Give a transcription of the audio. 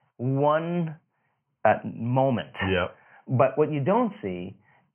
one uh, moment yep. but what you don't see